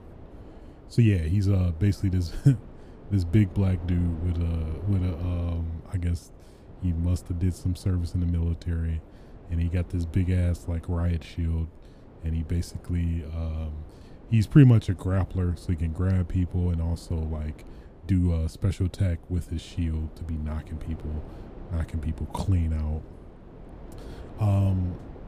so yeah he's uh basically this this big black dude with a with a um i guess he must have did some service in the military and he got this big ass like riot shield and he basically um he's pretty much a grappler so he can grab people and also like do a uh, special tech with his shield to be knocking people knocking people clean out um